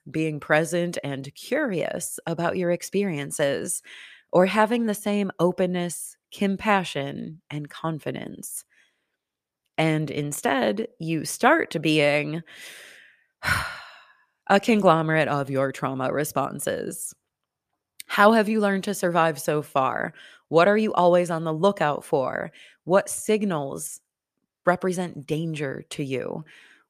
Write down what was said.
being present and curious about your experiences or having the same openness compassion and confidence and instead you start being a conglomerate of your trauma responses how have you learned to survive so far what are you always on the lookout for? What signals represent danger to you?